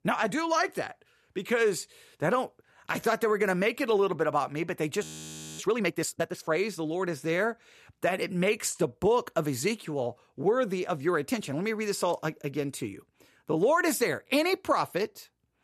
Now, I do like that because I don't, I thought they were going to make it a little bit about me, but they just really make this, that this phrase, the Lord is there, that it makes the book of Ezekiel worthy of your attention. Let me read this all again to you. The Lord is there. Any prophet,